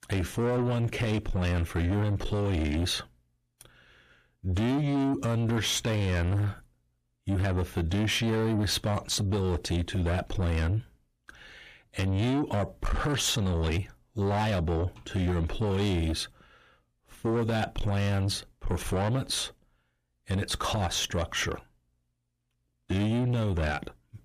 a 401k plan for your employees, do you understand you have a fiduciary responsibility to that plan and you are personally liable to your employees for that plan's performance and its cost structure? Do you know that?